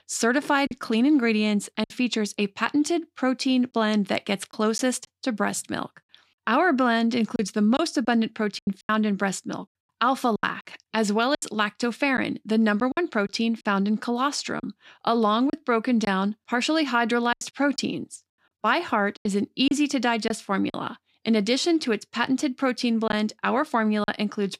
certified clean ingredients, and features a patented protein blend that gets closest to breast milk. Our blend includes the most abundant protein found in breast milk, Alpha Lac, as well as lactoferrin, the number one protein found in colostrum, along with broken-down, partially hydrolyzed proteins. Byheart is an easy-to-digest formula. In addition to its patented protein blend, our formula includes